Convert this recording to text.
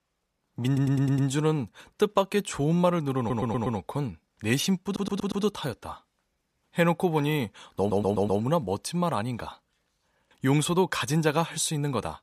민준은 뜻밖의 좋은 말을 늘어놓곤 내심 뿌듯하였다. 해놓고 보니 너무나 멋진 말 아닌가. 용서도 가진 자가 할수 있는 거다.